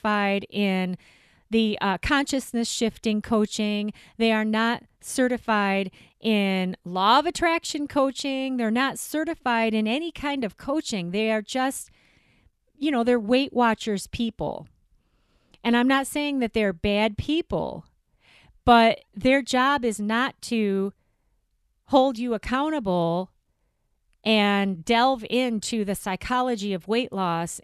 in the uh, consciousness shifting coaching. They are not certified. In law of attraction coaching. They're not certified in any kind of coaching. They are just, you know, they're Weight Watchers people. And I'm not saying that they're bad people, but their job is not to hold you accountable and delve into the psychology of weight loss